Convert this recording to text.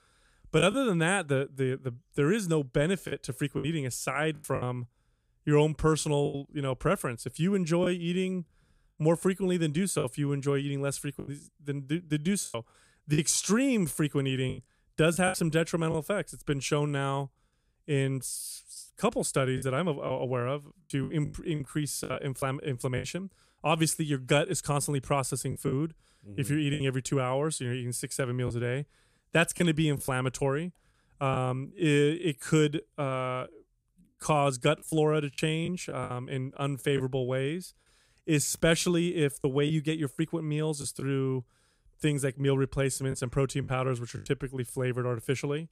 But other than that, the, the the there is no benefit to frequent eating aside from your own personal, you know, preference. If you enjoy eating more frequently, than do so. If you enjoy eating less frequently, then do, than do so. The extreme frequent eating does have some detrimental effects. It's been shown now in. Couple studies that I'm aware of to imp- increase uh, inflam- inflammation. Obviously, your gut is constantly processing food. Mm-hmm. If you're eating every two hours, so you're eating six, seven meals a day. That's going to be inflammatory. Um, it, it could uh, cause gut flora to change um, in unfavorable ways, especially if the way you get your frequent meals is through things like meal replacements and protein powders, which are typically flavored artificially.